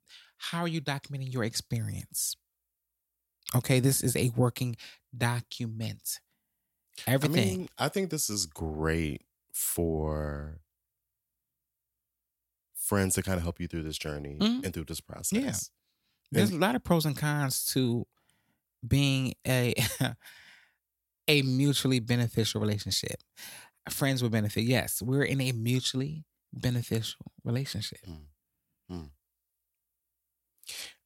how are you documenting your experience? Okay. This is a working document. Everything. I, mean, I think this is great for friends to kind of help you through this journey mm-hmm. and through this process. Yeah. And- There's a lot of pros and cons to being a a mutually beneficial relationship. Friends will benefit. Yes, we're in a mutually beneficial relationship. Mm. Mm.